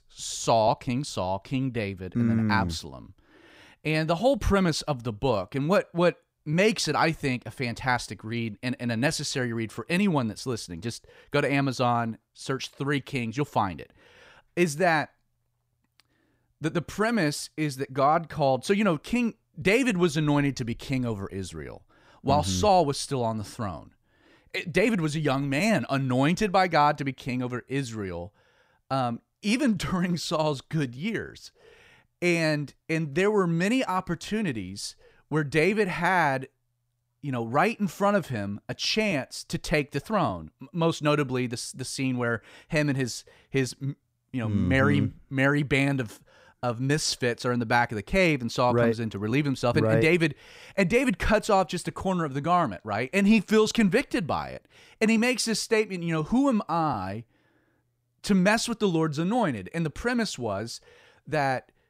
Saul, King Saul, King David, and mm. then Absalom. And the whole premise of the book and what, what makes it I think a fantastic read and, and a necessary read for anyone that's listening. Just go to Amazon, search Three Kings, you'll find it. Is that that the premise is that God called? So you know, King David was anointed to be king over Israel while mm-hmm. Saul was still on the throne. David was a young man, anointed by God to be king over Israel, um, even during Saul's good years, and and there were many opportunities where David had, you know, right in front of him a chance to take the throne. Most notably, the the scene where him and his his you know merry mm-hmm. band of, of misfits are in the back of the cave and saul right. comes in to relieve himself and, right. and david and david cuts off just a corner of the garment right and he feels convicted by it and he makes this statement you know who am i to mess with the lord's anointed and the premise was that